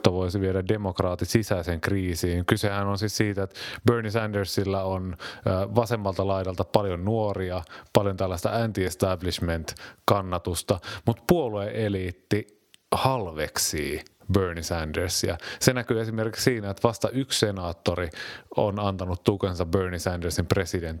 voisi viedä demokraatit sisäiseen kriisiin. Kysehän on siis siitä, että Bernie Sandersillä on vasemmalta laidalta paljon nuoria, paljon tällaista anti-establishment-kannatusta, mutta puolueeliitti Halveksi Bernie Sandersia. Se näkyy esimerkiksi siinä, että vasta yksi senaattori on antanut tukensa Bernie Sandersin